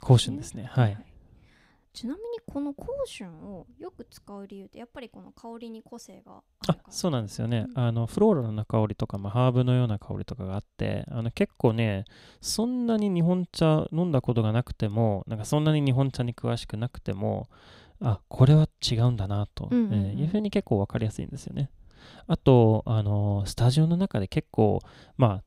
すね,高春ですねはい、はいちなみにこのコ春シュンをよく使う理由ってやっぱりこの香りに個性があ,るかあそうなんですよね、うん、あのフローラルな香りとかハーブのような香りとかがあってあの結構ねそんなに日本茶飲んだことがなくてもなんかそんなに日本茶に詳しくなくてもあこれは違うんだなと、ねうんうんうん、いうふうに結構分かりやすいんですよねあとあのー、スタジオの中で結構まあ